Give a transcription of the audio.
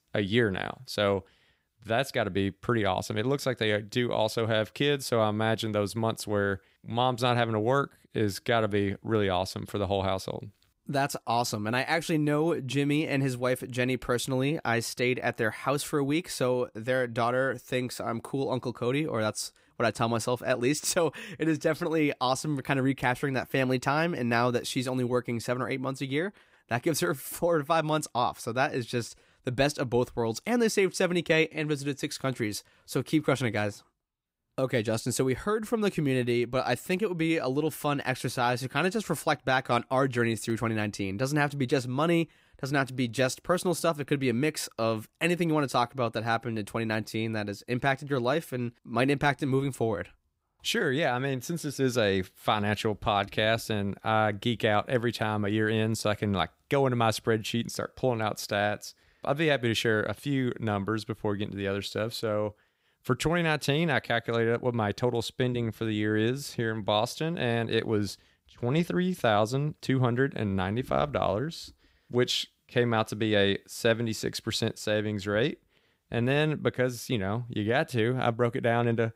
a year now. So that's got to be pretty awesome. It looks like they do also have kids. So I imagine those months where mom's not having to work is got to be really awesome for the whole household. That's awesome. And I actually know Jimmy and his wife Jenny personally. I stayed at their house for a week. So their daughter thinks I'm cool, Uncle Cody, or that's but i tell myself at least so it is definitely awesome for kind of recapturing that family time and now that she's only working seven or eight months a year that gives her four to five months off so that is just the best of both worlds and they saved 70k and visited six countries so keep crushing it guys Okay, Justin. So we heard from the community, but I think it would be a little fun exercise to kind of just reflect back on our journeys through 2019. Doesn't have to be just money, doesn't have to be just personal stuff. It could be a mix of anything you want to talk about that happened in 2019 that has impacted your life and might impact it moving forward. Sure. Yeah. I mean, since this is a financial podcast and I geek out every time a year ends, so I can like go into my spreadsheet and start pulling out stats, I'd be happy to share a few numbers before getting to the other stuff. So, for 2019, I calculated what my total spending for the year is here in Boston, and it was $23,295, which came out to be a 76% savings rate. And then, because you know, you got to, I broke it down into